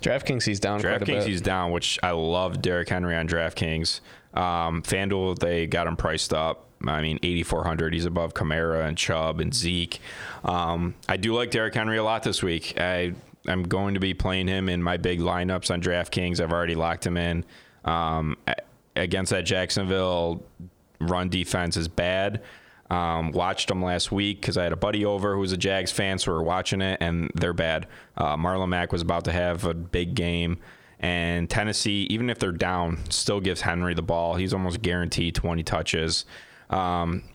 DraftKings he's down. DraftKings quite a bit. he's down, which I love Derrick Henry on DraftKings. Um Fanduel they got him priced up. I mean, 8400. He's above Kamara and Chubb and Zeke. Um I do like Derrick Henry a lot this week. I I'm going to be playing him in my big lineups on DraftKings. I've already locked him in. Um, against that Jacksonville run defense is bad. Um, watched him last week because I had a buddy over who was a Jags fan, so we we're watching it, and they're bad. Uh, Marlon Mack was about to have a big game. And Tennessee, even if they're down, still gives Henry the ball. He's almost guaranteed 20 touches. Um,